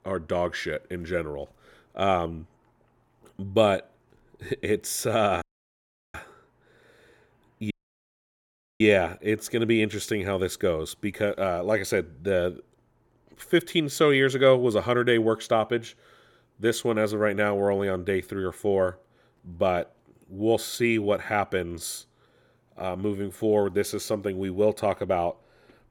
are dog shit in general. Um, but it's uh, yeah, it's going to be interesting how this goes because, uh, like I said, the. 15 or so years ago was a 100 day work stoppage this one as of right now we're only on day three or four but we'll see what happens uh, moving forward this is something we will talk about